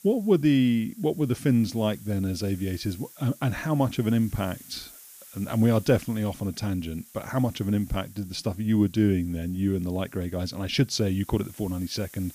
what were the what were the Finns like then as aviators? And, and how much of an impact? And, and we are definitely off on a tangent, but how much of an impact did the stuff you were doing then, you and the light gray guys, and I should say you called it the 492nd.